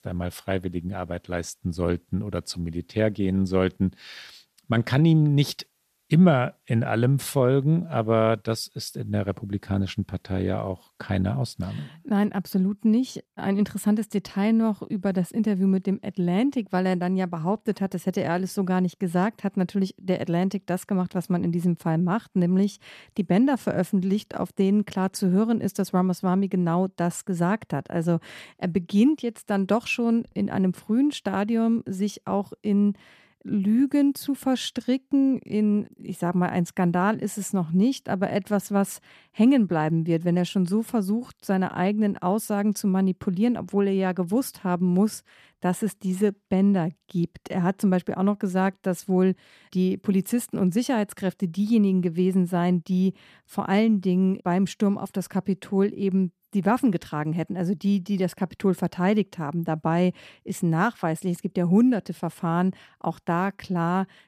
einmal freiwilligen Arbeit leisten sollten oder zum Militär gehen sollten. Man kann ihm nicht Immer in allem folgen, aber das ist in der Republikanischen Partei ja auch keine Ausnahme. Nein, absolut nicht. Ein interessantes Detail noch über das Interview mit dem Atlantic, weil er dann ja behauptet hat, das hätte er alles so gar nicht gesagt, hat natürlich der Atlantic das gemacht, was man in diesem Fall macht, nämlich die Bänder veröffentlicht, auf denen klar zu hören ist, dass Ramaswamy genau das gesagt hat. Also er beginnt jetzt dann doch schon in einem frühen Stadium sich auch in. Lügen zu verstricken in, ich sage mal, ein Skandal ist es noch nicht, aber etwas, was hängen bleiben wird, wenn er schon so versucht, seine eigenen Aussagen zu manipulieren, obwohl er ja gewusst haben muss, dass es diese Bänder gibt. Er hat zum Beispiel auch noch gesagt, dass wohl die Polizisten und Sicherheitskräfte diejenigen gewesen seien, die vor allen Dingen beim Sturm auf das Kapitol eben die Waffen getragen hätten, also die, die das Kapitol verteidigt haben. Dabei ist nachweislich, es gibt ja hunderte Verfahren, auch da klar,